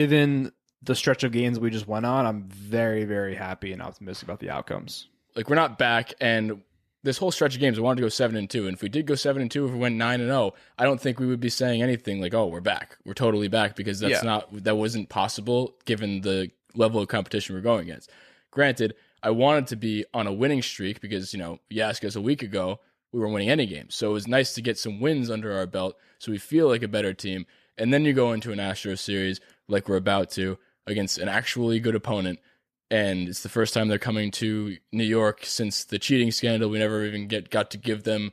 the stretch of games we just went on, I'm very, very happy and optimistic about the outcomes. Like we're not back, and this whole stretch of games, I wanted to go seven and two. And if we did go seven and two, if we went nine and zero, oh, I don't think we would be saying anything like, "Oh, we're back. We're totally back," because that's yeah. not that wasn't possible given the level of competition we're going against. Granted, I wanted to be on a winning streak because you know you asked us a week ago. We were not winning any games. So it was nice to get some wins under our belt so we feel like a better team. And then you go into an Astro series like we're about to against an actually good opponent. And it's the first time they're coming to New York since the cheating scandal. We never even get got to give them,